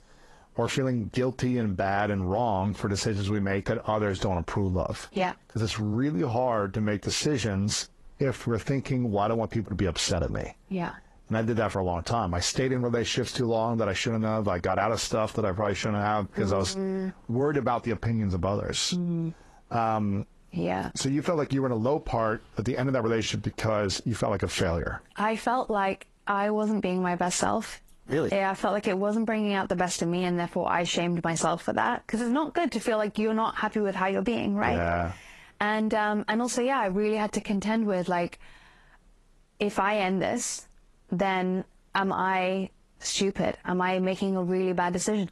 or feeling guilty and bad and wrong for decisions we make that others don't approve of? Yeah. Because it's really hard to make decisions if we're thinking, "Why well, do I don't want people to be upset at me?" Yeah. And I did that for a long time. I stayed in relationships too long that I shouldn't have. I got out of stuff that I probably shouldn't have because mm-hmm. I was worried about the opinions of others. Mm-hmm. Um, yeah. So you felt like you were in a low part at the end of that relationship because you felt like a failure. I felt like I wasn't being my best self. Really? Yeah, I felt like it wasn't bringing out the best in me and therefore I shamed myself for that because it's not good to feel like you're not happy with how you're being, right? Yeah. And, um, and also, yeah, I really had to contend with like, if I end this then am i stupid am i making a really bad decision